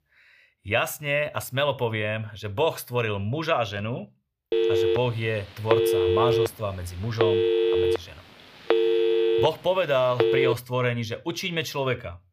Jasne, a smelo poviem, že Boh stvoril muža a ženu, a že Boh je tvorca manželstva medzi mužom a medzi ženou. Boh povedal pri jeho stvorení, že učíme človeka.